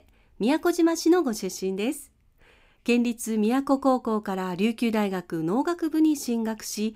、宮古島市のご出身です。県立宮古高校から琉球大学農学部に進学し